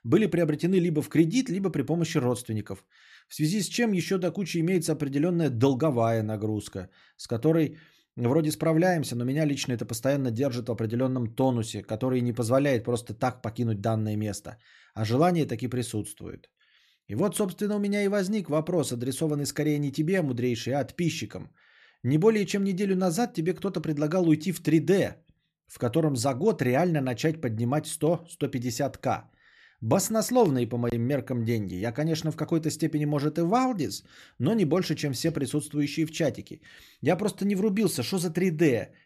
были приобретены либо в кредит, либо при помощи родственников. В связи с чем еще до кучи имеется определенная долговая нагрузка, с которой вроде справляемся, но меня лично это постоянно держит в определенном тонусе, который не позволяет просто так покинуть данное место, а желания таки присутствуют. И вот, собственно, у меня и возник вопрос, адресованный скорее не тебе, мудрейший, а отписчикам. Не более чем неделю назад тебе кто-то предлагал уйти в 3D, в котором за год реально начать поднимать 100-150К баснословные по моим меркам деньги. Я, конечно, в какой-то степени, может, и Валдис, но не больше, чем все присутствующие в чатике. Я просто не врубился, что за 3D,